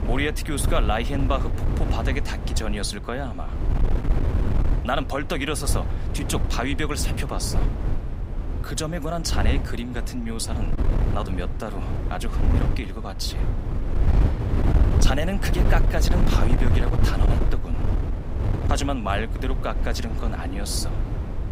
모리에트 교수가 라이엔바흐 폭포 바닥에 닿기 전이었을 거야 아마. 나는 벌떡 일어서서 뒤쪽 바위벽을 살펴봤어. 그 점에 관한 자네의 그림 같은 묘사는 나도 몇달후 아주 흥미롭게 읽어봤지. 자네는 그게 깎아지른 바위벽이라고 단언했더군. 하지만 말 그대로 깎아지른 건 아니었어.